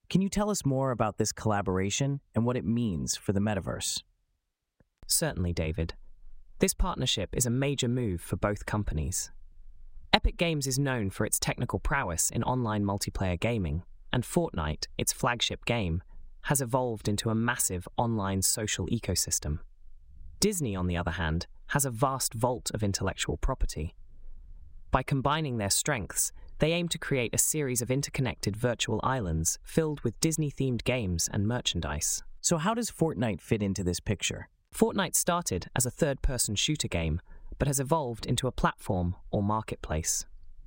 Can you tell us more about this collaboration and what it means for the metaverse? Certainly, David. This partnership is a major move for both companies. Epic Games is known for its technical prowess in online multiplayer gaming, and Fortnite, its flagship game, has evolved into a massive online social ecosystem. Disney, on the other hand, has a vast vault of intellectual property. By combining their strengths, they aim to create a series of interconnected virtual islands filled with Disney themed games and merchandise. So, how does Fortnite fit into this picture? Fortnite started as a third person shooter game, but has evolved into a platform or marketplace.